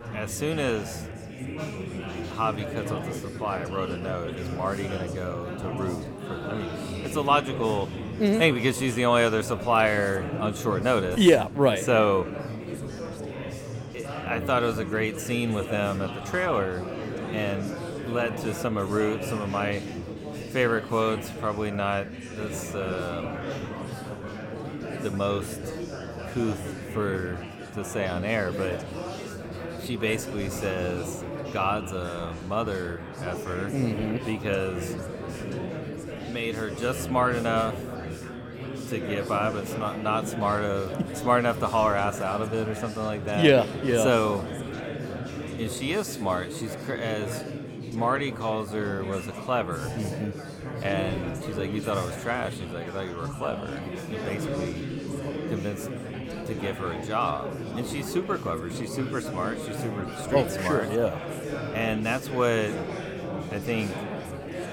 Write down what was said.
as soon as javi cuts off the supply i wrote a note is marty gonna go to ruth for i mean it's a logical Maybe mm-hmm. because she's the only other supplier on short notice. Yeah, right. So it, I thought it was a great scene with them at the trailer, and led to some of root, some of my favorite quotes. Probably not this um, the most couth for to say on air, but she basically says, "God's a mother effer mm-hmm. because made her just smart enough." To get by, but it's not not smart of smart enough to haul her ass out of it or something like that. Yeah, yeah. So, and she is smart. She's as Marty calls her was a clever. Mm-hmm. And she's like, "You thought I was trash." She's like, "I thought you were clever." And Basically, convinced to give her a job. And she's super clever. She's super smart. She's super street oh, smart. Sure, yeah. And that's what I think.